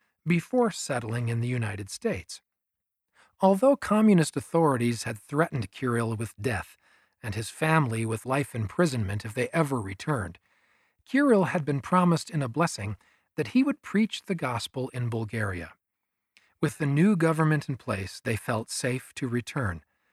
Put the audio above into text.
before settling in the United States. Although communist authorities had threatened Kirill with death and his family with life imprisonment if they ever returned, Kirill had been promised in a blessing that he would preach the gospel in Bulgaria. With a new government in place, they felt safe to return.